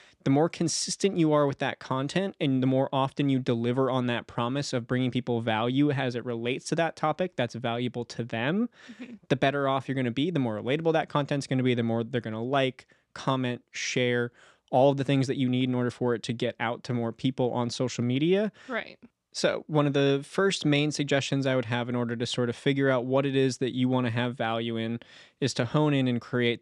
the more consistent you are with that content and the more often you deliver on that promise of bringing people value as it relates to that topic that's valuable to them mm-hmm. the better off you're going to be the more relatable that content's going to be the more they're going to like comment share all of the things that you need in order for it to get out to more people on social media right so, one of the first main suggestions I would have in order to sort of figure out what it is that you want to have value in is to hone in and